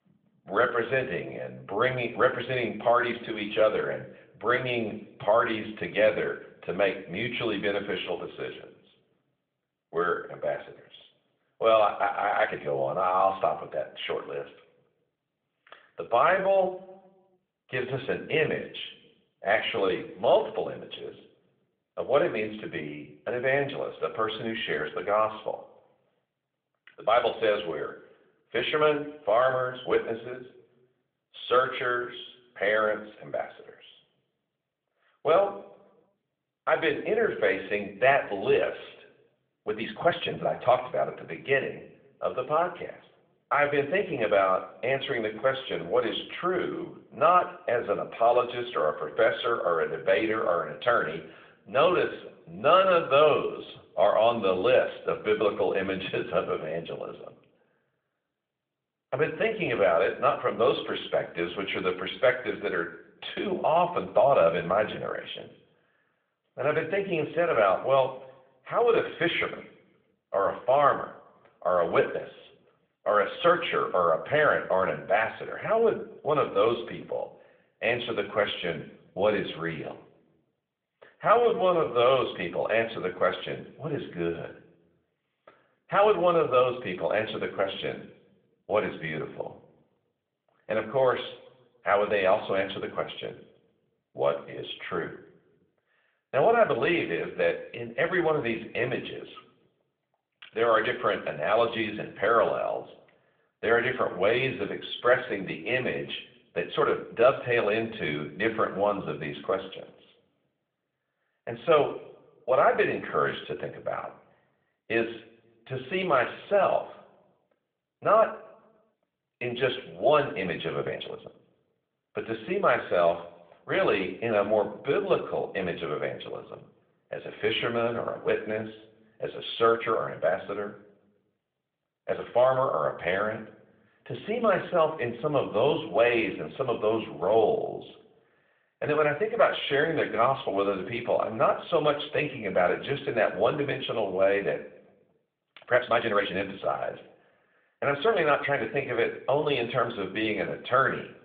representing, and bringing, representing parties to each other and bringing parties together to make mutually beneficial decisions. We're ambassadors. Well, I, I, I could go on. I'll stop with that short list. The Bible gives us an image, actually, multiple images, of what it means to be an evangelist, a person who shares the gospel. The Bible says we're fishermen, farmers, witnesses, searchers, parents, ambassadors. Well, I've been interfacing that list. With these questions that I talked about at the beginning of the podcast. I've been thinking about answering the question, what is true, not as an apologist or a professor or a debater or an attorney. Notice none of those are on the list of biblical images of evangelism. I've been thinking about it not from those perspectives, which are the perspectives that are too often thought of in my generation. And I've been thinking instead about, well, how would a fisherman or a farmer or a witness or a searcher or a parent or an ambassador, how would one of those people answer the question, what is real? How would one of those people answer the question, what is good? How would one of those people answer the question, what is beautiful? And of course, how would they also answer the question, what is true? Now, what I believe is that in every one of these images, there are different analogies and parallels. There are different ways of expressing the image that sort of dovetail into different ones of these questions. And so, what I've been encouraged to think about is to see myself not in just one image of evangelism, but to see myself. Really, in a more biblical image of evangelism, as a fisherman or a witness, as a searcher or an ambassador, as a farmer or a parent, to see myself in some of those ways and some of those roles. And that when I think about sharing the gospel with other people, I'm not so much thinking about it just in that one dimensional way that perhaps my generation emphasized. And I'm certainly not trying to think of it only in terms of being an attorney